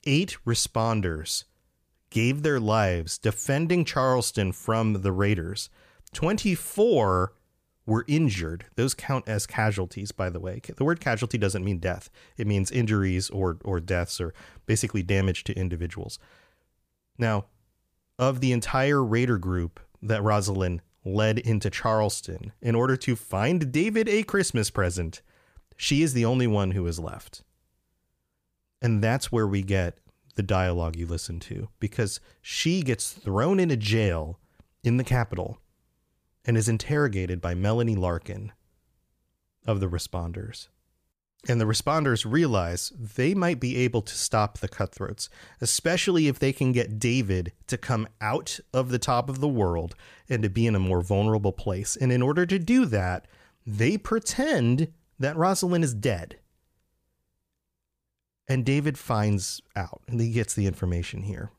Eight responders gave their lives defending Charleston from the raiders. 24 were injured. Those count as casualties, by the way. The word casualty doesn't mean death, it means injuries or, or deaths or basically damage to individuals. Now, of the entire raider group that Rosalyn led into Charleston in order to find David a Christmas present. She is the only one who is left. And that's where we get the dialogue you listen to. Because she gets thrown in a jail in the Capitol and is interrogated by Melanie Larkin of the responders. And the responders realize they might be able to stop the cutthroats, especially if they can get David to come out of the top of the world and to be in a more vulnerable place. And in order to do that, they pretend. That Rosalind is dead. And David finds out, and he gets the information here.